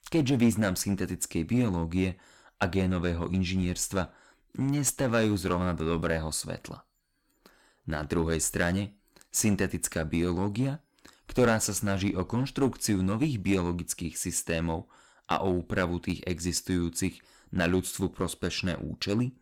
keďže význam syntetickej biológie a génového inžinierstva nestávajú zrovna do dobrého svetla. Na druhej strane, syntetická biológia, ktorá sa snaží o konštrukciu nových biologických systémov a o úpravu tých existujúcich na ľudstvu prospešné účely,